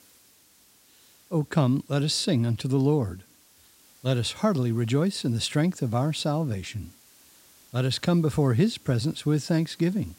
O come, let us sing unto the Lord. Let us heartily rejoice in the strength of our salvation. Let us come before His presence with thanksgiving